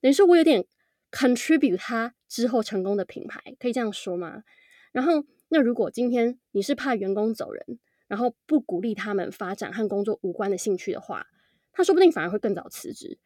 等于说我有点 contribute 他之后成功的品牌，可以这样说吗？然后，那如果今天你是怕员工走人，然后不鼓励他们发展和工作无关的兴趣的话？他说不定反而会更早辞职